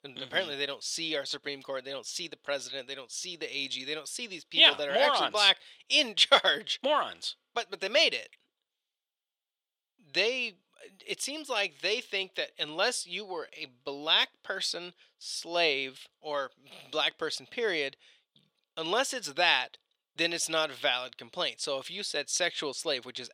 and mm-hmm. apparently they don't see our Supreme Court, they don't see the president, they don't see the AG. they don't see these people yeah, that are morons. actually black in charge morons but but they made it. They it seems like they think that unless you were a black person slave or black person period, unless it's that, then it's not a valid complaint. So if you said sexual slave, which is